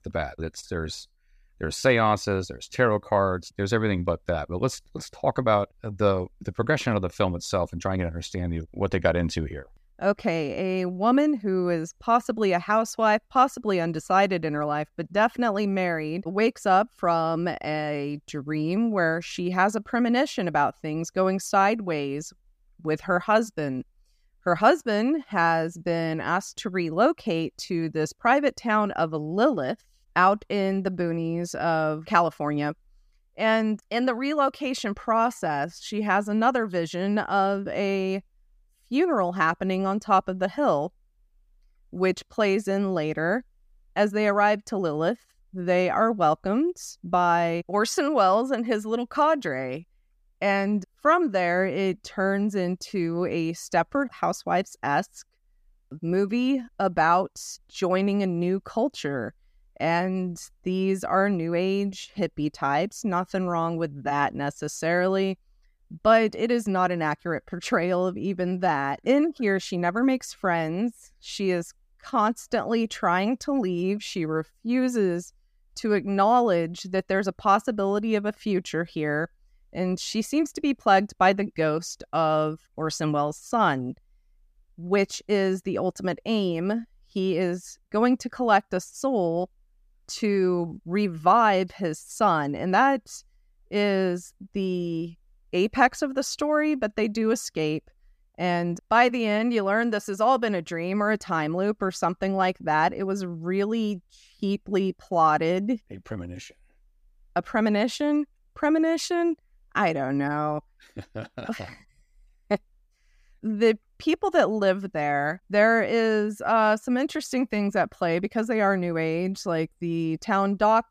the bat it's, there's there's séances, there's tarot cards, there's everything but that. But let's let's talk about the the progression of the film itself and trying to understand what they got into here. Okay, a woman who is possibly a housewife, possibly undecided in her life, but definitely married, wakes up from a dream where she has a premonition about things going sideways with her husband. Her husband has been asked to relocate to this private town of Lilith out in the boonies of california and in the relocation process she has another vision of a funeral happening on top of the hill which plays in later as they arrive to lilith they are welcomed by orson welles and his little cadre and from there it turns into a Stepper housewives-esque movie about joining a new culture and these are new age hippie types. Nothing wrong with that necessarily, but it is not an accurate portrayal of even that. In here, she never makes friends. She is constantly trying to leave. She refuses to acknowledge that there's a possibility of a future here. And she seems to be plagued by the ghost of Orsonwell's son, which is the ultimate aim. He is going to collect a soul. To revive his son. And that is the apex of the story, but they do escape. And by the end, you learn this has all been a dream or a time loop or something like that. It was really cheaply plotted. A premonition. A premonition? Premonition? I don't know. Okay. The people that live there, there is uh, some interesting things at play because they are new age. Like the town